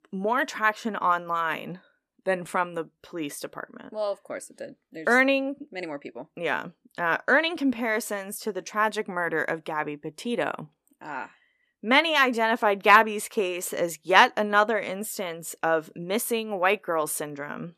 more traction online than from the police department. Well, of course it did. There's earning many more people. Yeah, uh, earning comparisons to the tragic murder of Gabby Petito. Ah. Uh. Many identified Gabby's case as yet another instance of missing white girl syndrome,